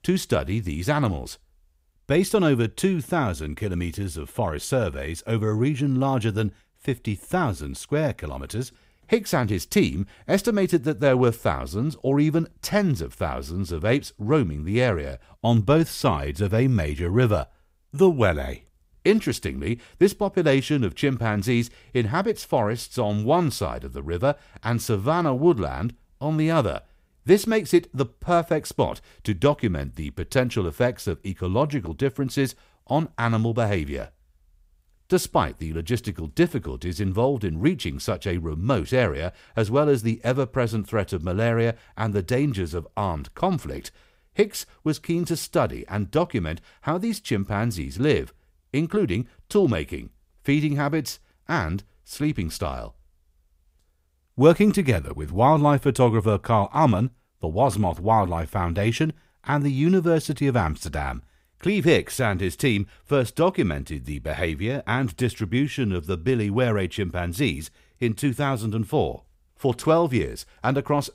to study these animals. Based on over 2,000 kilometers of forest surveys over a region larger than 50,000 square kilometers, Hicks and his team estimated that there were thousands or even tens of thousands of apes roaming the area on both sides of a major river, the Wele. Interestingly, this population of chimpanzees inhabits forests on one side of the river and savannah woodland on the other. This makes it the perfect spot to document the potential effects of ecological differences on animal behavior. Despite the logistical difficulties involved in reaching such a remote area, as well as the ever-present threat of malaria and the dangers of armed conflict, Hicks was keen to study and document how these chimpanzees live, including tool-making, feeding habits, and sleeping style. Working together with wildlife photographer Carl Amon, the Wasmoth Wildlife Foundation, and the University of Amsterdam, Cleve Hicks and his team first documented the behavior and distribution of the Billy Ware chimpanzees in 2004. For 12 years and across